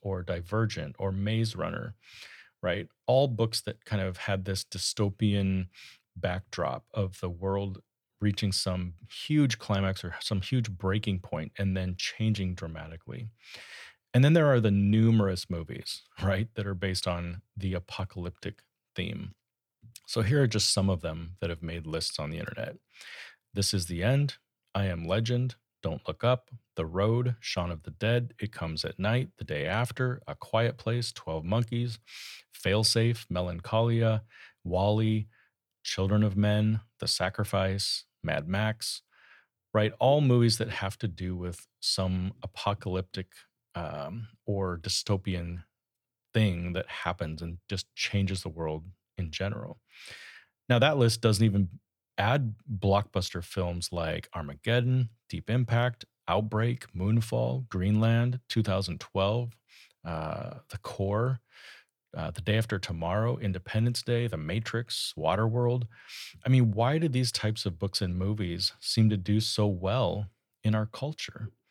or Divergent or Maze Runner, right? All books that kind of had this dystopian backdrop of the world reaching some huge climax or some huge breaking point and then changing dramatically. And then there are the numerous movies, right, that are based on the apocalyptic theme. So, here are just some of them that have made lists on the internet. This is the end. I am legend. Don't look up. The Road. Shaun of the Dead. It Comes at Night. The Day After. A Quiet Place. 12 Monkeys. Failsafe. Melancholia. Wally. Children of Men. The Sacrifice. Mad Max. Right. All movies that have to do with some apocalyptic um, or dystopian thing that happens and just changes the world. In general, now that list doesn't even add blockbuster films like Armageddon, Deep Impact, Outbreak, Moonfall, Greenland, 2012, uh, The Core, uh, The Day After Tomorrow, Independence Day, The Matrix, Waterworld. I mean, why do these types of books and movies seem to do so well in our culture?